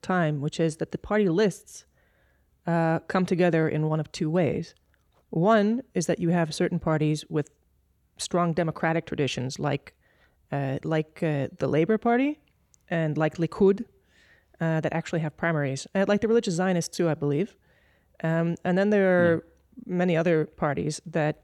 time, which is that the party lists uh, come together in one of two ways. One is that you have certain parties with strong democratic traditions, like. Uh, like uh, the labor party and like likud uh, that actually have primaries uh, like the religious zionists too i believe um, and then there are yeah. many other parties that